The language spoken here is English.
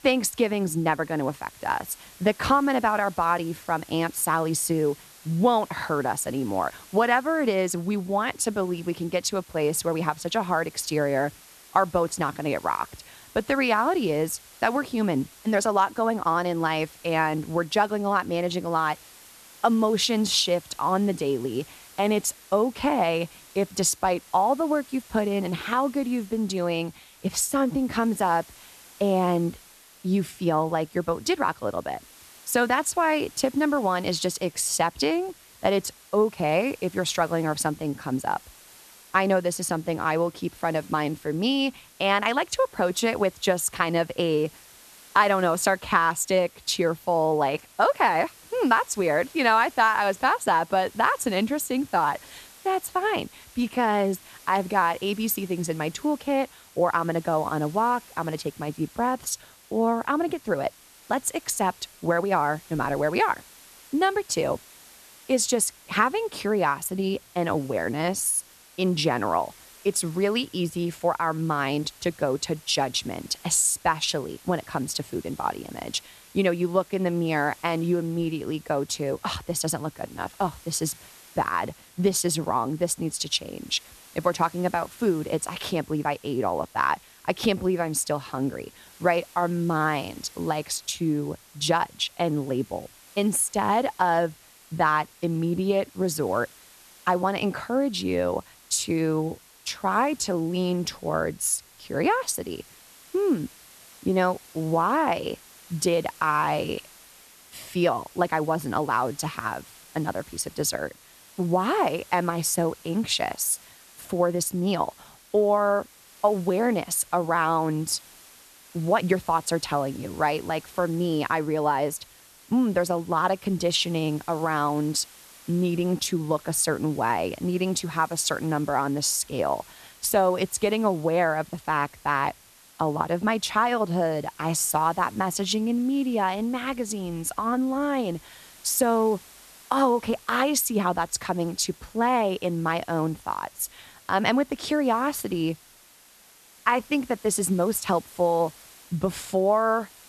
thanksgiving's never going to affect us the comment about our body from aunt sally sue won't hurt us anymore whatever it is we want to believe we can get to a place where we have such a hard exterior our boat's not going to get rocked but the reality is that we're human and there's a lot going on in life and we're juggling a lot managing a lot Emotions shift on the daily, and it's okay if, despite all the work you've put in and how good you've been doing, if something comes up and you feel like your boat did rock a little bit. So that's why tip number one is just accepting that it's okay if you're struggling or if something comes up. I know this is something I will keep front of mind for me, and I like to approach it with just kind of a I don't know, sarcastic, cheerful, like, okay, hmm, that's weird. You know, I thought I was past that, but that's an interesting thought. That's fine because I've got ABC things in my toolkit, or I'm gonna go on a walk, I'm gonna take my deep breaths, or I'm gonna get through it. Let's accept where we are no matter where we are. Number two is just having curiosity and awareness in general. It's really easy for our mind to go to judgment, especially when it comes to food and body image. You know, you look in the mirror and you immediately go to, oh, this doesn't look good enough. Oh, this is bad. This is wrong. This needs to change. If we're talking about food, it's, I can't believe I ate all of that. I can't believe I'm still hungry, right? Our mind likes to judge and label. Instead of that immediate resort, I want to encourage you to. Try to lean towards curiosity. Hmm, you know, why did I feel like I wasn't allowed to have another piece of dessert? Why am I so anxious for this meal or awareness around what your thoughts are telling you, right? Like for me, I realized hmm, there's a lot of conditioning around. Needing to look a certain way, needing to have a certain number on the scale. So it's getting aware of the fact that a lot of my childhood, I saw that messaging in media, in magazines, online. So, oh, okay, I see how that's coming to play in my own thoughts. Um, and with the curiosity, I think that this is most helpful before,